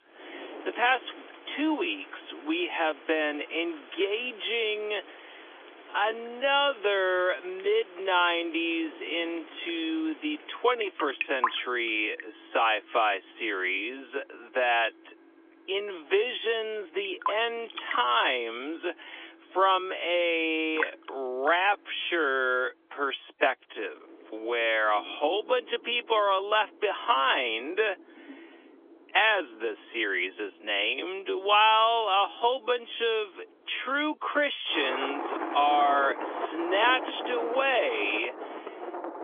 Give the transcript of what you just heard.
The past two weeks, we have been engaging another mid 90s into the 21st century sci fi series that envisions the end times from a rapture perspective, where a whole bunch of people are left behind as the series is named while a whole bunch of true christians are snatched away